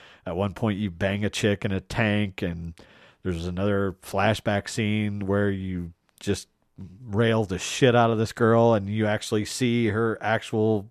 at one point, you bang a chick in a tank, and there's another flashback scene where you just rail the shit out of this girl and you actually see her actual